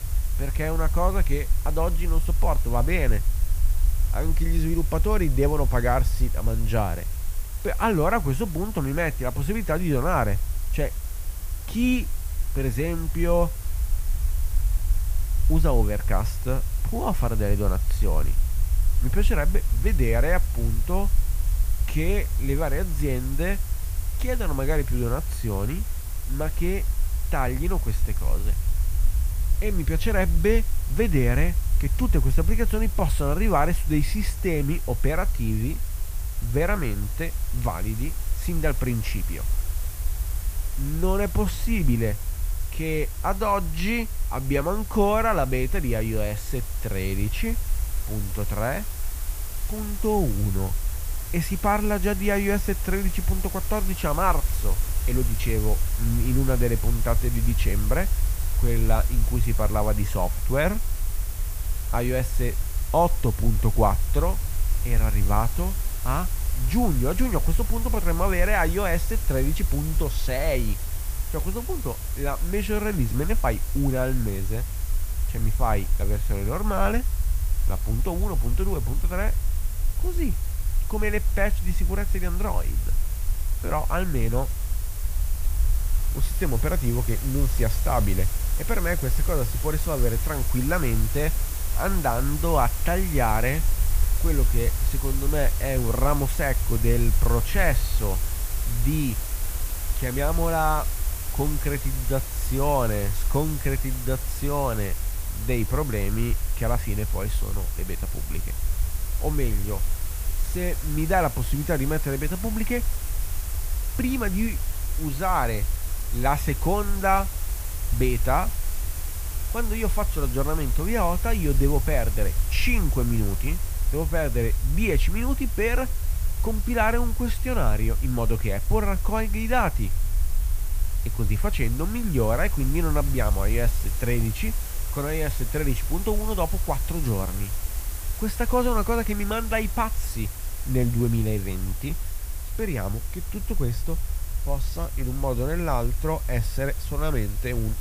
perché è una cosa che ad oggi non sopporto va bene anche gli sviluppatori devono pagarsi da mangiare allora a questo punto mi metti la possibilità di donare, cioè chi per esempio usa Overcast può fare delle donazioni. Mi piacerebbe vedere appunto che le varie aziende chiedano magari più donazioni, ma che taglino queste cose. E mi piacerebbe vedere che tutte queste applicazioni possano arrivare su dei sistemi operativi veramente validi sin dal principio non è possibile che ad oggi abbiamo ancora la beta di iOS 13.3.1 e si parla già di iOS 13.14 a marzo e lo dicevo in una delle puntate di dicembre quella in cui si parlava di software iOS 8.4 era arrivato a giugno, a giugno a questo punto potremmo avere iOS 13.6 Cioè a questo punto la major release me ne fai una al mese Cioè mi fai la versione normale La .1, .2, .3, Così Come le patch di sicurezza di Android Però almeno Un sistema operativo che non sia stabile E per me questa cosa si può risolvere tranquillamente Andando a tagliare quello che secondo me è un ramo secco del processo di chiamiamola concretizzazione sconcretizzazione dei problemi che alla fine poi sono le beta pubbliche o meglio se mi dà la possibilità di mettere beta pubbliche prima di usare la seconda beta quando io faccio l'aggiornamento via OTA io devo perdere 5 minuti Devo perdere 10 minuti per compilare un questionario in modo che Apple raccolga i dati e così facendo migliora. E quindi non abbiamo iOS 13 con iOS 13.1 dopo 4 giorni. Questa cosa è una cosa che mi manda ai pazzi nel 2020. Speriamo che tutto questo possa in un modo o nell'altro essere solamente un